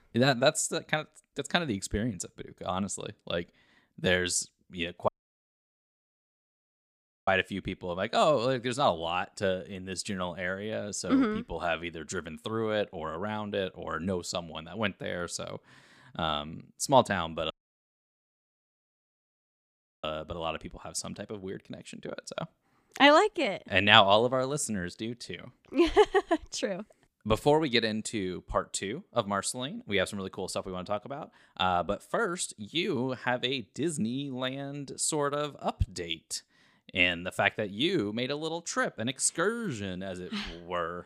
that's that kind of that's kind of the experience of Paducah, honestly. Like, there's yeah, you know, quite a few people are like, oh, like there's not a lot to in this general area, so mm-hmm. people have either driven through it or around it or know someone that went there, so um small town but uh but a lot of people have some type of weird connection to it so I like it and now all of our listeners do too True Before we get into part 2 of Marceline we have some really cool stuff we want to talk about uh but first you have a Disneyland sort of update and the fact that you made a little trip an excursion as it were